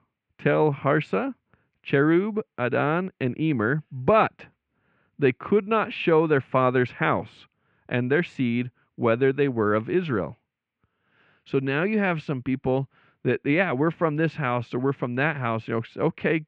Tel Harsa. Cherub, Adan, and Emer, but they could not show their father's house and their seed whether they were of Israel. So now you have some people that yeah, we're from this house or so we're from that house. You know, okay,